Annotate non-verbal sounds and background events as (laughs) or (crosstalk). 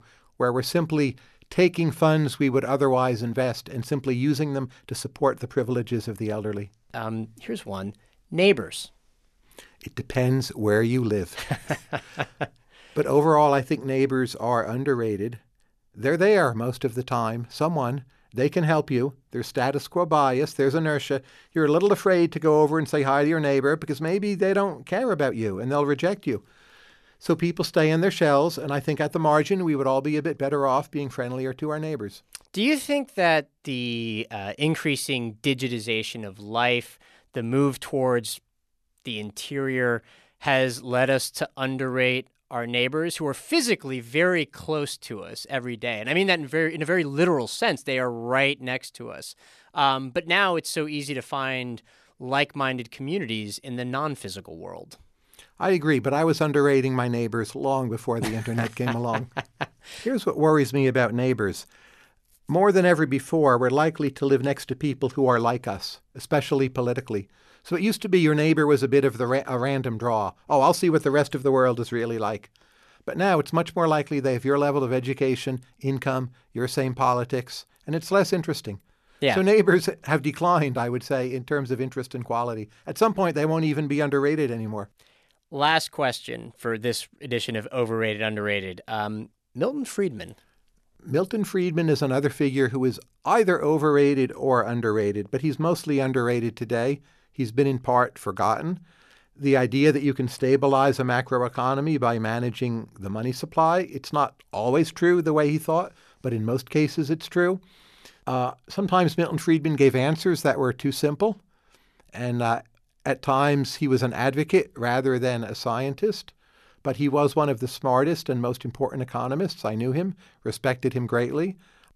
where we're simply taking funds we would otherwise invest and simply using them to support the privileges of the elderly. Um, here's one neighbors. It depends where you live. (laughs) but overall, I think neighbors are underrated. They're there most of the time, someone. They can help you. There's status quo bias. There's inertia. You're a little afraid to go over and say hi to your neighbor because maybe they don't care about you and they'll reject you. So people stay in their shells. And I think at the margin, we would all be a bit better off being friendlier to our neighbors. Do you think that the uh, increasing digitization of life, the move towards the interior, has led us to underrate? Our neighbors who are physically very close to us every day. And I mean that in, very, in a very literal sense. They are right next to us. Um, but now it's so easy to find like minded communities in the non physical world. I agree, but I was underrating my neighbors long before the internet came (laughs) along. Here's what worries me about neighbors. More than ever before, we're likely to live next to people who are like us, especially politically. So it used to be your neighbor was a bit of the ra- a random draw. Oh, I'll see what the rest of the world is really like. But now it's much more likely they have your level of education, income, your same politics, and it's less interesting. Yeah. So neighbors have declined, I would say, in terms of interest and quality. At some point, they won't even be underrated anymore. Last question for this edition of Overrated, Underrated um, Milton Friedman. Milton Friedman is another figure who is either overrated or underrated, but he's mostly underrated today. He's been in part forgotten. The idea that you can stabilize a macroeconomy by managing the money supply, it's not always true the way he thought, but in most cases it's true. Uh, sometimes Milton Friedman gave answers that were too simple, and uh, at times he was an advocate rather than a scientist but he was one of the smartest and most important economists i knew him respected him greatly.